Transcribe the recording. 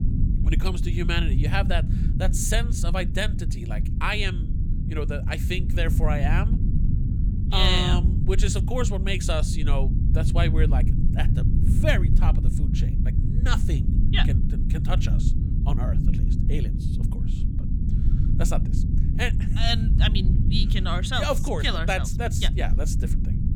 when it comes to humanity. You have that that sense of identity, like I am, you know, that I think, therefore I am. Yeah. Um which is of course what makes us, you know, that's why we're like at the very top of the food chain. Like nothing yeah. can, can touch us on Earth at least. Aliens, of course. But that's not this, and, and I mean we can ourselves, yeah, of course. Kill that's that's yeah. yeah, that's a different thing.